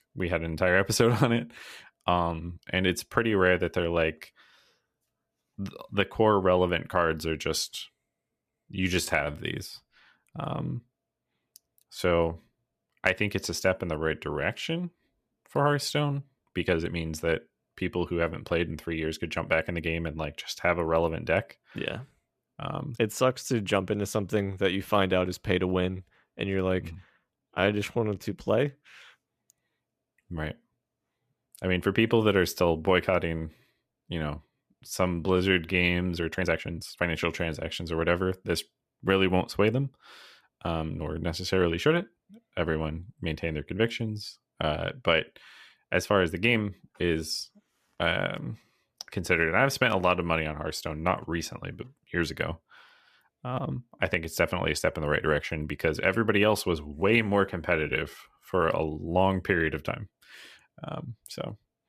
we had an entire episode on it. Um and it's pretty rare that they're like th- the core relevant cards are just you just have these. Um so I think it's a step in the right direction for Hearthstone because it means that People who haven't played in three years could jump back in the game and like just have a relevant deck. Yeah. Um, it sucks to jump into something that you find out is pay to win and you're like, mm-hmm. I just wanted to play. Right. I mean, for people that are still boycotting, you know, some Blizzard games or transactions, financial transactions or whatever, this really won't sway them, nor um, necessarily should it. Everyone maintain their convictions. Uh, but. As far as the game is um, considered, and I've spent a lot of money on Hearthstone, not recently, but years ago. Um, I think it's definitely a step in the right direction because everybody else was way more competitive for a long period of time. Um, so,